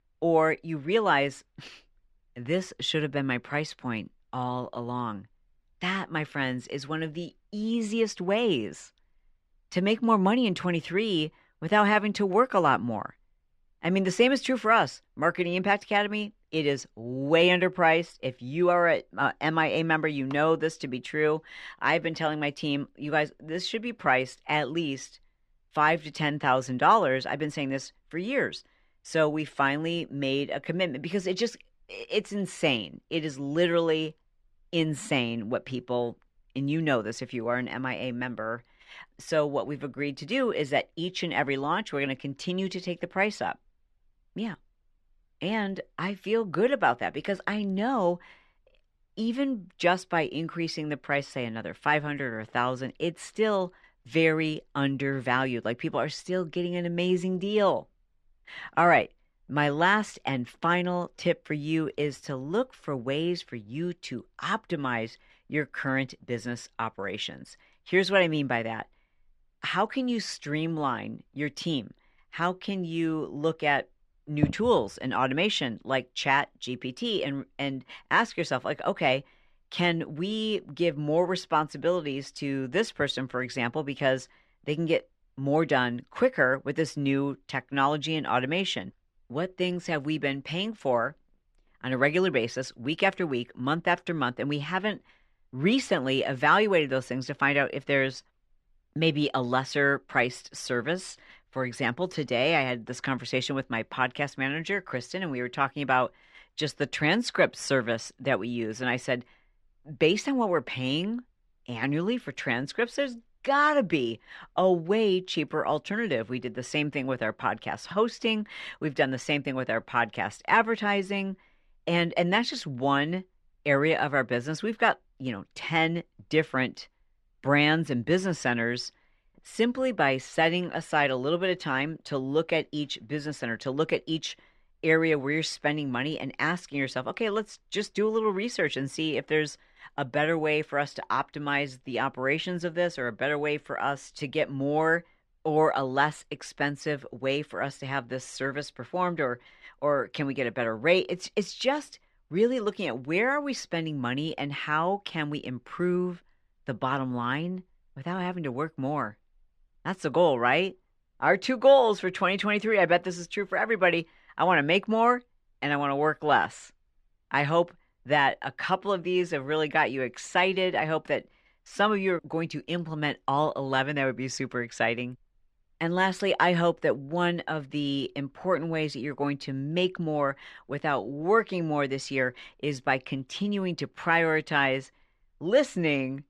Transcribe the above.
or you realize this should have been my price point all along. That, my friends, is one of the easiest ways. To make more money in 23 without having to work a lot more, I mean the same is true for us, Marketing Impact Academy. It is way underpriced. If you are a uh, MIA member, you know this to be true. I've been telling my team, you guys, this should be priced at least five to ten thousand dollars. I've been saying this for years, so we finally made a commitment because it just—it's insane. It is literally insane what people and you know this if you are an MIA member so what we've agreed to do is that each and every launch we're going to continue to take the price up yeah and i feel good about that because i know even just by increasing the price say another 500 or 1000 it's still very undervalued like people are still getting an amazing deal all right my last and final tip for you is to look for ways for you to optimize your current business operations. Here's what I mean by that. How can you streamline your team? How can you look at new tools and automation like Chat GPT and, and ask yourself, like, okay, can we give more responsibilities to this person, for example, because they can get more done quicker with this new technology and automation? What things have we been paying for on a regular basis, week after week, month after month? And we haven't recently evaluated those things to find out if there's maybe a lesser priced service. For example, today I had this conversation with my podcast manager, Kristen, and we were talking about just the transcript service that we use. And I said, based on what we're paying annually for transcripts, there's got to be a way cheaper alternative. We did the same thing with our podcast hosting. We've done the same thing with our podcast advertising. And and that's just one area of our business. We've got, you know, 10 different brands and business centers simply by setting aside a little bit of time to look at each business center, to look at each area where you're spending money and asking yourself, "Okay, let's just do a little research and see if there's a better way for us to optimize the operations of this or a better way for us to get more or a less expensive way for us to have this service performed or or can we get a better rate?" It's it's just really looking at where are we spending money and how can we improve the bottom line without having to work more. That's the goal, right? Our two goals for 2023, I bet this is true for everybody. I want to make more and I want to work less. I hope that a couple of these have really got you excited. I hope that some of you are going to implement all 11. That would be super exciting. And lastly, I hope that one of the important ways that you're going to make more without working more this year is by continuing to prioritize listening